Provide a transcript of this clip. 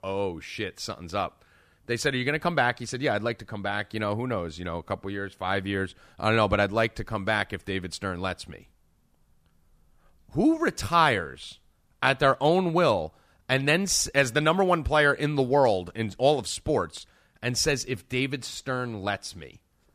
oh, shit, something's up. They said are you going to come back? He said, "Yeah, I'd like to come back, you know, who knows, you know, a couple years, 5 years. I don't know, but I'd like to come back if David Stern lets me." Who retires at their own will and then s- as the number 1 player in the world in all of sports and says if David Stern lets me.